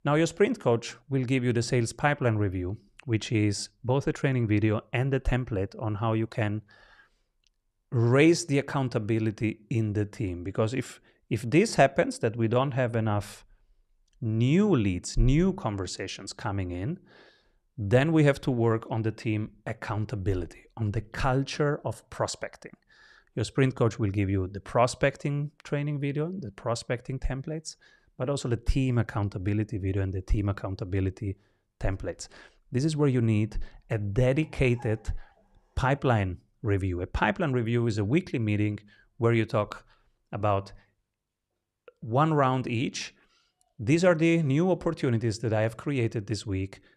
now your sprint coach will give you the sales pipeline review which is both a training video and a template on how you can raise the accountability in the team because if if this happens that we don't have enough new leads new conversations coming in then we have to work on the team accountability, on the culture of prospecting. Your sprint coach will give you the prospecting training video, the prospecting templates, but also the team accountability video and the team accountability templates. This is where you need a dedicated pipeline review. A pipeline review is a weekly meeting where you talk about one round each. These are the new opportunities that I have created this week.